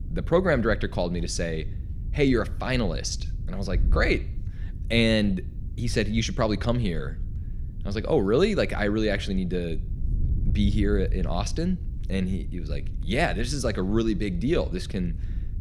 the program director called me to say hey you're a finalist and i was like great and he said you should probably come here i was like oh really like i really actually need to be here in austin and he, he was like yeah this is like a really big deal this can